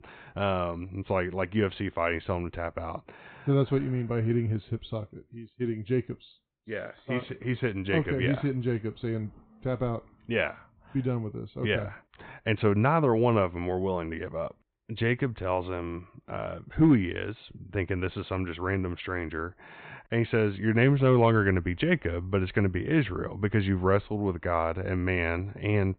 Um, it's like like UFC fighting, telling him to tap out. So That's what you mean by hitting his hip socket. He's hitting Jacob's. Yeah, he's, he's hitting Jacob. Okay, yeah. he's hitting Jacob, saying, tap out. Yeah. Be done with this. Okay. Yeah. And so neither one of them were willing to give up. Jacob tells him uh, who he is, thinking this is some just random stranger. And he says, Your name is no longer going to be Jacob, but it's going to be Israel because you've wrestled with God and man and